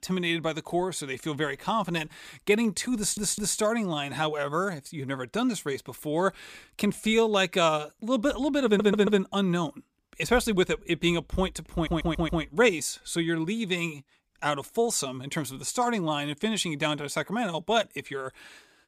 by the course or they feel very confident getting to the starting line. However, if you've never done this race before, can feel like a little bit a little bit of an unknown, especially with it, it being a point to point race. So you're leaving out of folsom in terms of the starting line and finishing it down to sacramento but if you're